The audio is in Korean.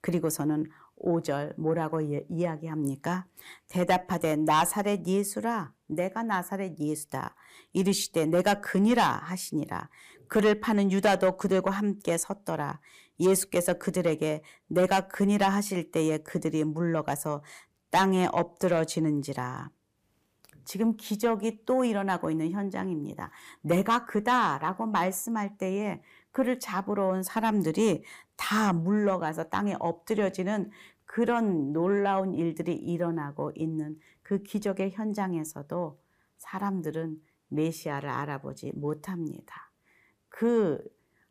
5절 뭐라고 이야기합니까?대답하되 나사렛 예수라. 내가 나사렛 예수다 이르시되 내가 그니라 하시니라 그를 파는 유다도 그들과 함께 섰더라 예수께서 그들에게 내가 그니라 하실 때에 그들이 물러가서 땅에 엎드러지는지라 지금 기적이 또 일어나고 있는 현장입니다 내가 그다라고 말씀할 때에 그를 잡으러 온 사람들이 다 물러가서 땅에 엎드려지는 그런 놀라운 일들이 일어나고 있는 그 기적의 현장에서도 사람들은 메시아를 알아보지 못합니다 그